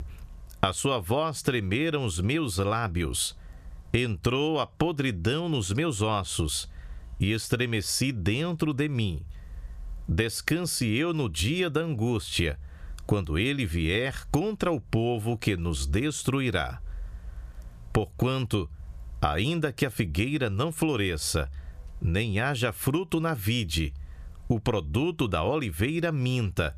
a sua voz tremeram os meus lábios, entrou a podridão nos meus ossos e estremeci dentro de mim. Descanse eu no dia da angústia, quando ele vier contra o povo que nos destruirá. Porquanto, Ainda que a figueira não floresça, nem haja fruto na vide, o produto da oliveira minta,